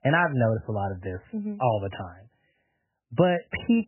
and I've noticed a lot of this mm-hmm. all the time. But